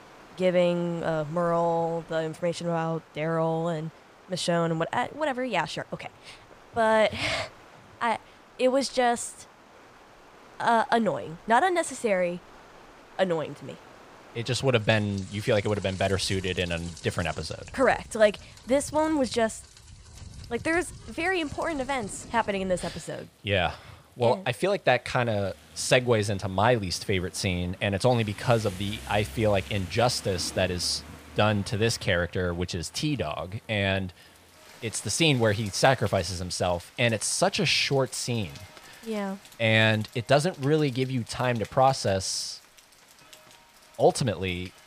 giving uh, Merle the information about Daryl and Michonne and what uh, whatever. Yeah, sure, okay, but I it was just uh annoying, not unnecessary, annoying to me. It just would have been. You feel like it would have been better suited in a different episode. Correct. Like this one was just like there's very important events happening in this episode. Yeah. Well, and- I feel like that kind of Segues into my least favorite scene, and it's only because of the I feel like injustice that is done to this character, which is T Dog, and it's the scene where he sacrifices himself, and it's such a short scene, yeah, and it doesn't really give you time to process. Ultimately,